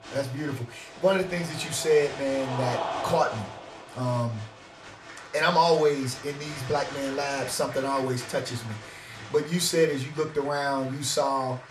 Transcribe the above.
That's beautiful. One of the things that you said, man, that caught me. Um, and I'm always in these black man labs. Something always touches me. Mm-hmm. But you said as you looked around, you saw